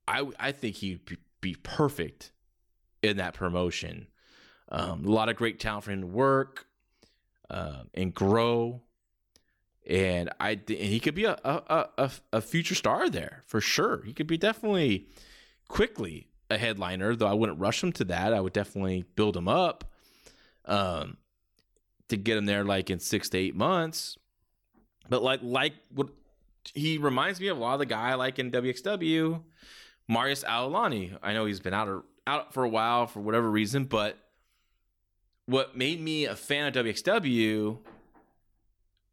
I I think he'd be perfect in that promotion. Um, a lot of great talent for him to work. Uh, and grow and i and he could be a a, a a future star there for sure he could be definitely quickly a headliner though i wouldn't rush him to that i would definitely build him up um to get him there like in six to eight months but like like what he reminds me of a lot of the guy like in wxw marius alani i know he's been out or, out for a while for whatever reason but what made me a fan of WXW